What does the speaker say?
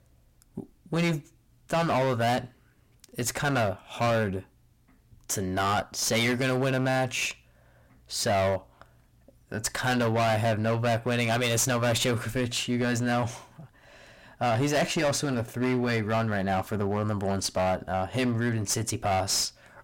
When you've done all of that, it's kind of hard. To not say you're gonna win a match, so that's kind of why I have Novak winning. I mean, it's Novak Djokovic, you guys know. Uh, he's actually also in a three-way run right now for the world number one spot. Uh, him, Rude, and Tsitsipas